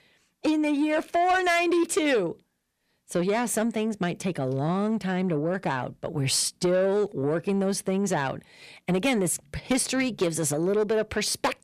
in the year 492 so yeah some things might take a long time to work out but we're still working those things out and again this history gives us a little bit of